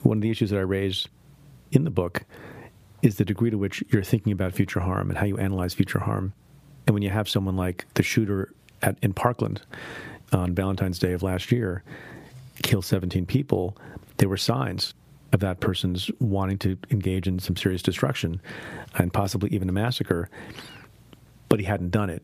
One of the issues that I raise in the book is the degree to which you're thinking about future harm and how you analyze future harm. And when you have someone like the shooter at, in Parkland on Valentine's Day of last year kill 17 people, there were signs of that person's wanting to engage in some serious destruction and possibly even a massacre, but he hadn't done it.